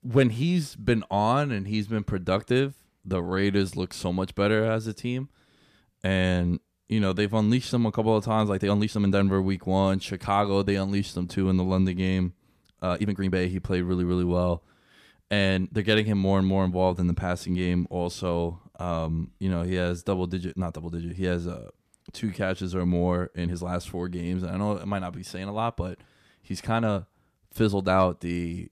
When he's been on and he's been productive, the Raiders look so much better as a team. And you know they've unleashed him a couple of times. Like they unleashed them in Denver week one, Chicago. They unleashed them too in the London game. Uh, even Green Bay, he played really, really well. And they're getting him more and more involved in the passing game. Also, um, you know he has double digit, not double digit. He has a uh, two catches or more in his last four games. And I know it might not be saying a lot, but he's kind of fizzled out. The